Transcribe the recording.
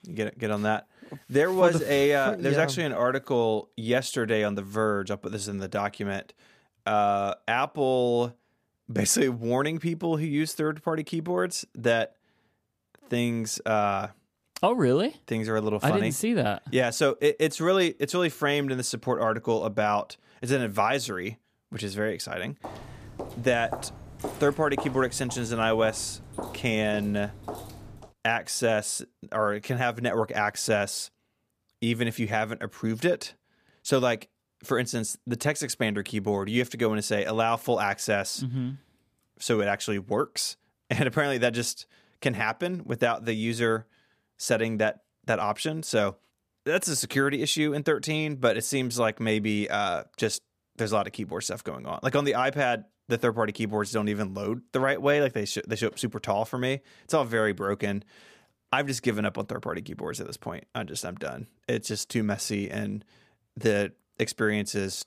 Get it, get on that. There was the, a uh, there's yeah. actually an article yesterday on the Verge. I'll put this in the document. Uh, Apple basically warning people who use third party keyboards that things. Uh, oh, really? Things are a little funny. I didn't see that. Yeah. So it, it's, really, it's really framed in the support article about it's an advisory, which is very exciting, that third party keyboard extensions in iOS can access or can have network access even if you haven't approved it. So, like, for instance, the text expander keyboard—you have to go in and say allow full access, mm-hmm. so it actually works. And apparently, that just can happen without the user setting that that option. So that's a security issue in thirteen. But it seems like maybe uh, just there's a lot of keyboard stuff going on. Like on the iPad, the third-party keyboards don't even load the right way. Like they sh- they show up super tall for me. It's all very broken. I've just given up on third-party keyboards at this point. I'm just I'm done. It's just too messy and the Experiences